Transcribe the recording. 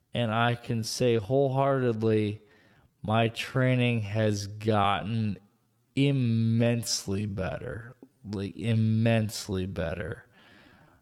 And I can say wholeheartedly, my training has gotten immensely better like, immensely better.